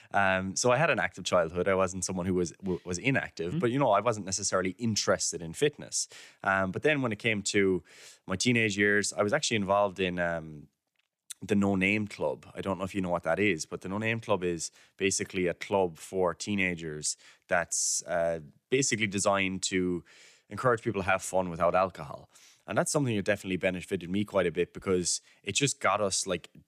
Um, so I had an active childhood. I wasn't someone who was, w- was inactive, mm-hmm. but you know, I wasn't necessarily interested in fitness. Um, but then when it came to, my teenage years, I was actually involved in um, the No Name Club. I don't know if you know what that is, but the No Name Club is basically a club for teenagers that's uh, basically designed to encourage people to have fun without alcohol. And that's something that definitely benefited me quite a bit because it just got us like